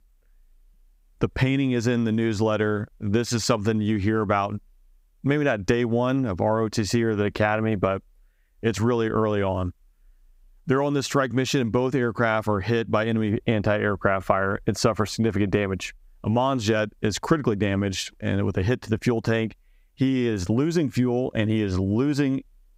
The painting is in the newsletter. This is something you hear about, maybe not day one of ROTC or the Academy, but it's really early on. They're on this strike mission, and both aircraft are hit by enemy anti aircraft fire and suffer significant damage. Amon's jet is critically damaged, and with a hit to the fuel tank, he is losing fuel and he is losing